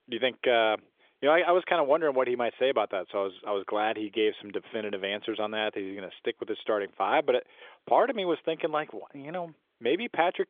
do you think, uh, you know, I, I was kind of wondering what he might say about that. So I was, I was glad he gave some definitive answers on that, that he's going to stick with his starting five. But it, part of me was thinking, like, well, you know, maybe